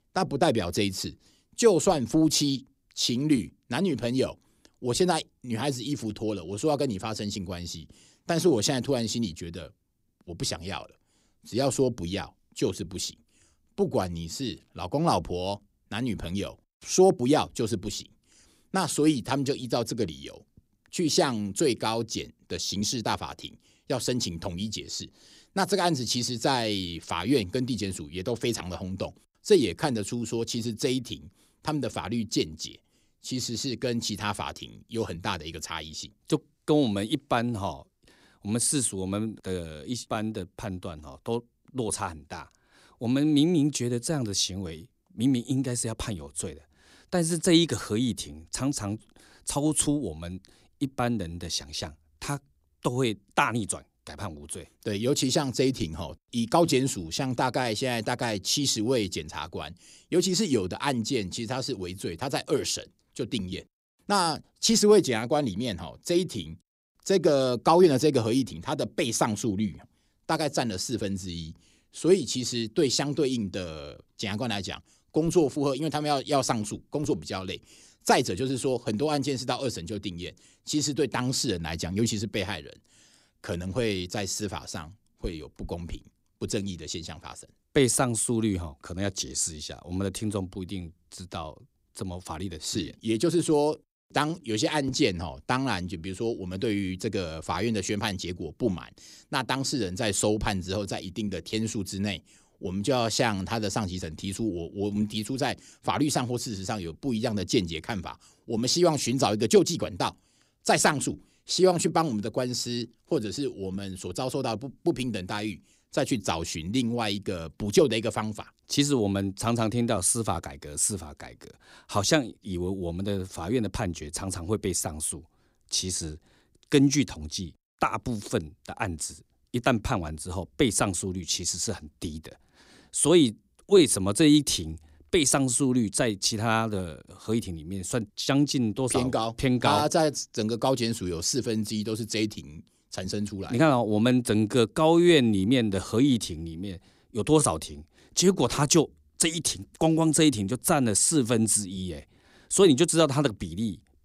那不代表这一次，就算夫妻、情侣、男女朋友，我现在女孩子衣服脱了，我说要跟你发生性关系，但是我现在突然心里觉得我不想要了，只要说不要就是不行，不管你是老公老婆、男女朋友，说不要就是不行。那所以他们就依照这个理由去向最高检的刑事大法庭要申请统一解释。那这个案子其实，在法院跟地检署也都非常的轰动。这也看得出，说其实这一庭他们的法律见解，其实是跟其他法庭有很大的一个差异性，就跟我们一般哈、哦，我们世俗我们的一般的判断哈、哦，都落差很大。我们明明觉得这样的行为，明明应该是要判有罪的，但是这一个合议庭常常超出我们一般人的想象，它都会大逆转。改判无罪，对，尤其像这一庭哈、哦，以高检署，像大概现在大概七十位检察官，尤其是有的案件，其实他是无罪，他在二审就定谳。那七十位检察官里面哈，这一庭这个高院的这个合议庭，他的被上诉率大概占了四分之一，所以其实对相对应的检察官来讲，工作负荷，因为他们要要上诉，工作比较累。再者就是说，很多案件是到二审就定谳，其实对当事人来讲，尤其是被害人。可能会在司法上会有不公平、不正义的现象发生。被上诉率哈、哦，可能要解释一下，我们的听众不一定知道这么法律的事。也就是说，当有些案件哈、哦，当然就比如说我们对于这个法院的宣判结果不满，那当事人在收判之后，在一定的天数之内，我们就要向他的上级审提出我我们提出在法律上或事实上有不一样的见解看法，我们希望寻找一个救济管道，在上诉。希望去帮我们的官司，或者是我们所遭受到不不平等待遇，再去找寻另外一个补救的一个方法。其实我们常常听到司法改革，司法改革，好像以为我们的法院的判决常常会被上诉。其实根据统计，大部分的案子一旦判完之后，被上诉率其实是很低的。所以为什么这一庭？被上诉率在其他的合议庭里面算将近多少？偏高，偏高。他在整个高检署有四分之一都是这一庭产生出来。你看啊、哦，我们整个高院里面的合议庭里面有多少庭？结果他就这一庭，光光这一庭就占了四分之一，耶。所以你就知道它的比例